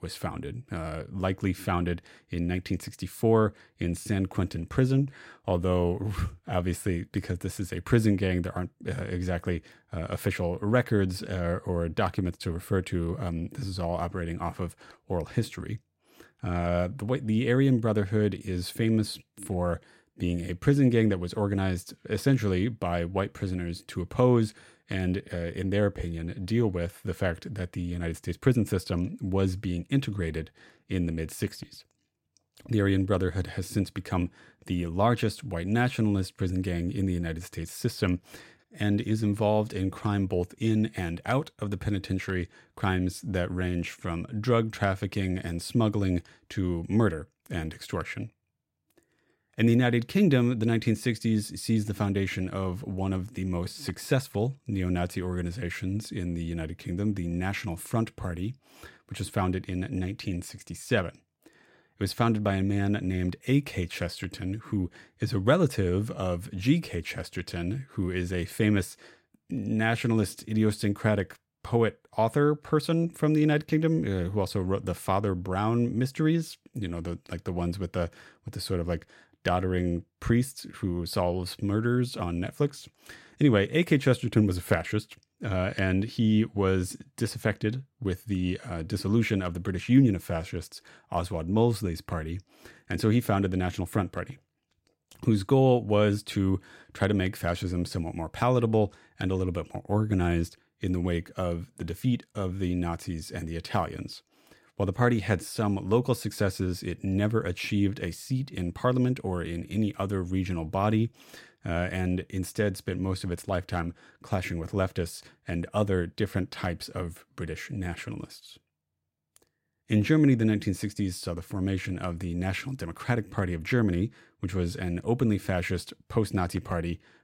founded, uh, likely founded in 1964 in San Quentin Prison. Although, obviously, because this is a prison gang, there aren't uh, exactly uh, official records uh, or documents to refer to. Um, this is all operating off of oral history. Uh, the, the Aryan Brotherhood is famous for being a prison gang that was organized essentially by white prisoners to oppose and uh, in their opinion deal with the fact that the United States prison system was being integrated in the mid 60s the Aryan Brotherhood has since become the largest white nationalist prison gang in the United States system and is involved in crime both in and out of the penitentiary crimes that range from drug trafficking and smuggling to murder and extortion in the United Kingdom, the 1960s sees the foundation of one of the most successful neo-Nazi organizations in the United Kingdom, the National Front Party, which was founded in 1967. It was founded by a man named A.K. Chesterton, who is a relative of G.K. Chesterton, who is a famous nationalist, idiosyncratic poet, author, person from the United Kingdom, uh, who also wrote the Father Brown mysteries. You know, the, like the ones with the with the sort of like doddering priests who solves murders on netflix anyway ak chesterton was a fascist uh, and he was disaffected with the uh, dissolution of the british union of fascists oswald mosley's party and so he founded the national front party whose goal was to try to make fascism somewhat more palatable and a little bit more organized in the wake of the defeat of the nazis and the italians while the party had some local successes, it never achieved a seat in Parliament or in any other regional body, uh, and instead spent most of its lifetime clashing with leftists and other different types of British nationalists. In Germany, the 1960s saw the formation of the National Democratic Party of Germany, which was an openly fascist post Nazi party uh,